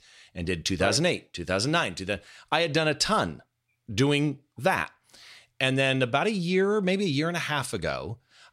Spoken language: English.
and did 2008, right. 2009. Two th- I had done a ton doing that. And then about a year, maybe a year and a half ago,